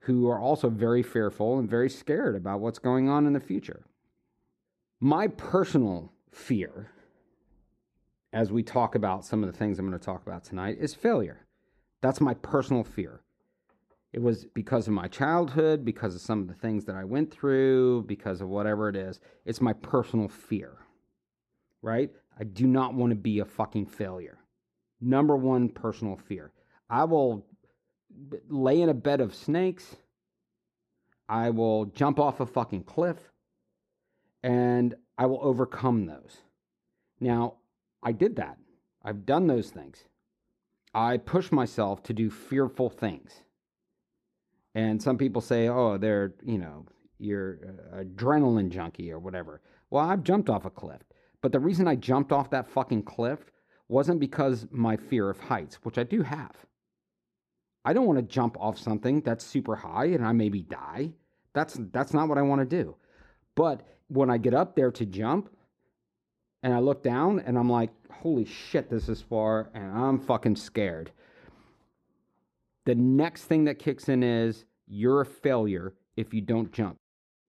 who are also very fearful and very scared about what's going on in the future. My personal fear, as we talk about some of the things I'm going to talk about tonight, is failure. That's my personal fear. It was because of my childhood, because of some of the things that I went through, because of whatever it is. It's my personal fear. Right? I do not want to be a fucking failure. Number one personal fear. I will b- lay in a bed of snakes. I will jump off a fucking cliff and I will overcome those. Now, I did that. I've done those things. I push myself to do fearful things. And some people say, oh, they're, you know, you're an adrenaline junkie or whatever. Well, I've jumped off a cliff. But the reason I jumped off that fucking cliff wasn't because my fear of heights, which I do have. I don't want to jump off something that's super high and I maybe die. That's, that's not what I want to do. But when I get up there to jump and I look down and I'm like, holy shit, this is far and I'm fucking scared. The next thing that kicks in is you're a failure if you don't jump.